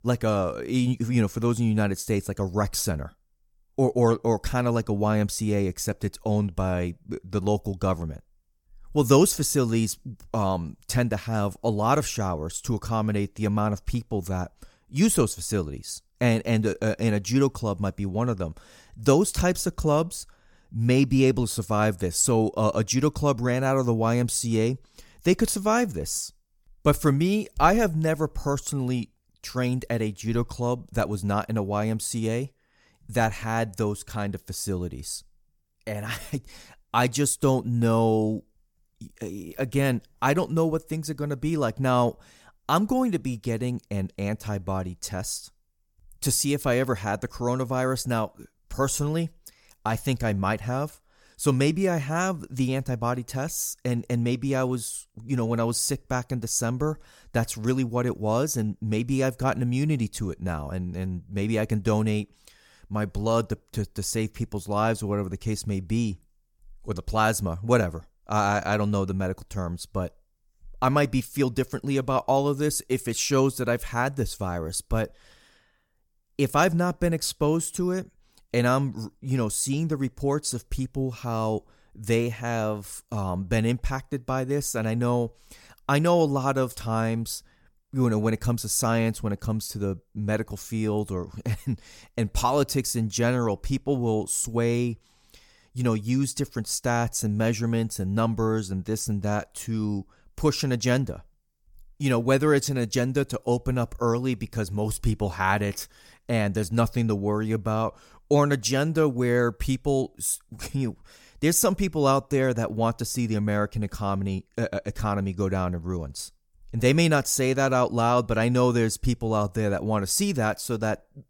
like a, you know, for those in the United States, like a rec center or, or, or kind of like a YMCA, except it's owned by the local government. Well, those facilities um, tend to have a lot of showers to accommodate the amount of people that use those facilities. And and a, and a judo club might be one of them. Those types of clubs may be able to survive this. So uh, a judo club ran out of the YMCA. They could survive this. But for me, I have never personally trained at a judo club that was not in a YMCA that had those kind of facilities and i i just don't know again i don't know what things are going to be like now i'm going to be getting an antibody test to see if i ever had the coronavirus now personally i think i might have so maybe i have the antibody tests and and maybe i was you know when i was sick back in december that's really what it was and maybe i've gotten immunity to it now and and maybe i can donate my blood to, to, to save people's lives or whatever the case may be or the plasma whatever I, I don't know the medical terms but I might be feel differently about all of this if it shows that I've had this virus but if I've not been exposed to it and I'm you know seeing the reports of people how they have um, been impacted by this and I know I know a lot of times, you know, when it comes to science, when it comes to the medical field, or and, and politics in general, people will sway. You know, use different stats and measurements and numbers and this and that to push an agenda. You know, whether it's an agenda to open up early because most people had it and there's nothing to worry about, or an agenda where people, you, know, there's some people out there that want to see the American economy uh, economy go down in ruins and they may not say that out loud but i know there's people out there that want to see that so that